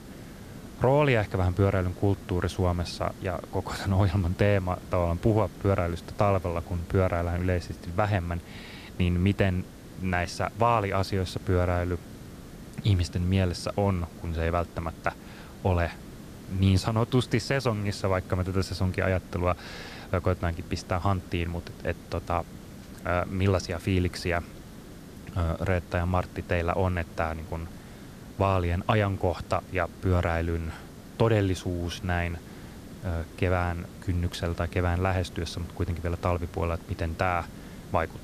rooli ja ehkä vähän pyöräilyn kulttuuri Suomessa ja koko tämän ohjelman teema tavallaan puhua pyöräilystä talvella, kun pyöräillään yleisesti vähemmän, niin miten näissä vaaliasioissa pyöräily ihmisten mielessä on, kun se ei välttämättä ole niin sanotusti sesongissa, vaikka me tätä sesonkin ajattelua koetaankin pistää hanttiin, mutta et, et, tota, millaisia fiiliksiä Reetta ja Martti teillä on, että tämä niin kuin vaalien ajankohta ja pyöräilyn todellisuus näin kevään kynnyksellä tai kevään lähestyessä, mutta kuitenkin vielä talvipuolella, että miten tämä